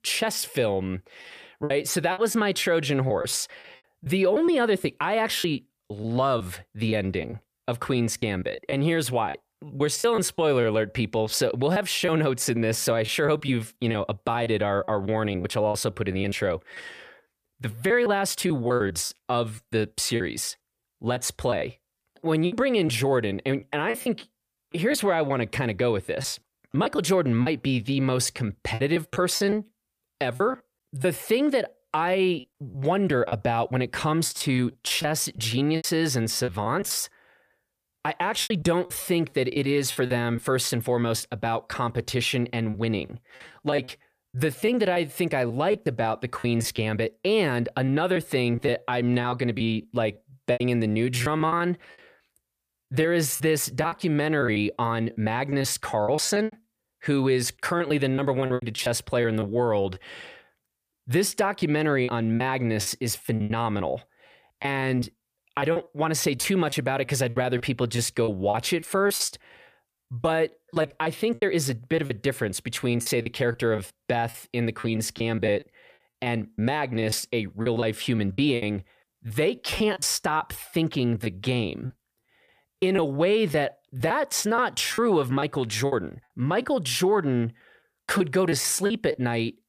chess film. Right. So that was my Trojan horse. The only other thing, I actually love the ending of Queen's Gambit. And here's why. We're still in spoiler alert, people. So we'll have show notes in this. So I sure hope you've, you know, abided our, our warning, which I'll also put in the intro. The very last two words of the series, let's play. When you bring in Jordan, and, and I think here's where I want to kind of go with this. Michael Jordan might be the most competitive person ever. The thing that I wonder about when it comes to chess geniuses and savants. I actually don't think that it is for them, first and foremost, about competition and winning. Like the thing that I think I liked about The Queen's Gambit, and another thing that I'm now going to be like banging the new drum on there is this documentary on Magnus Carlsen, who is currently the number one rated chess player in the world. This documentary on Magnus is phenomenal. And I don't want to say too much about it because I'd rather people just go watch it first. But, like, I think there is a bit of a difference between, say, the character of Beth in The Queen's Gambit and Magnus, a real life human being. They can't stop thinking the game in a way that that's not true of Michael Jordan. Michael Jordan. Could go to sleep at night